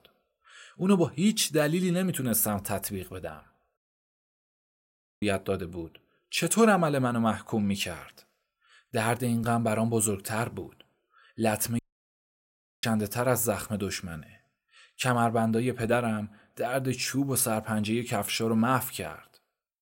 اونو با هیچ دلیلی نمیتونستم تطبیق بدم مأموریت داده بود چطور عمل منو محکوم میکرد درد این غم برام بزرگتر بود. لطمه کشنده تر از زخم دشمنه. کمربندای پدرم درد چوب و سرپنجه کفش رو مف کرد.